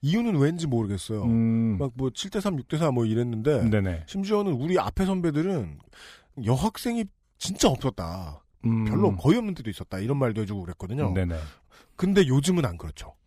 이유는 왠지 모르겠어요. 음. 막뭐 7대 3, 6대 4뭐 이랬는데 네네. 심지어는 우리 앞에 선배들은 여학생이 진짜 없었다. 음. 별로 거의 없는때도 있었다. 이런 말도 해 주고 그랬거든요. 네네. 근데 요즘은 안 그렇죠.